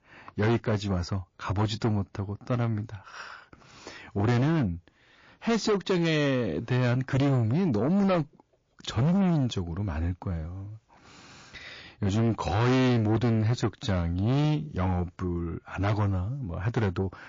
여기까지 와서 가보지도 못하고 떠납니다. 올해는 해수욕장에 대한 그리움이 너무나 전국민적으로 많을 거예요. 요즘 거의 모든 해적장이 영업을 안 하거나 뭐 하더라도